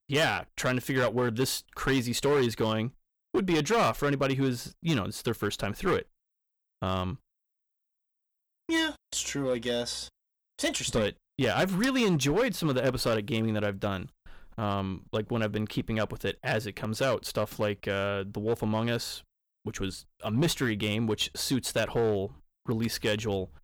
yeah, trying to figure out where this crazy story is going would be a draw for anybody who is, you know, it's their first time through it. Um, yeah, it's true, I guess. It's interesting. But yeah, I've really enjoyed some of the episodic gaming that I've done. Um, like when I've been keeping up with it as it comes out, stuff like uh, The Wolf Among Us, which was a mystery game, which suits that whole release schedule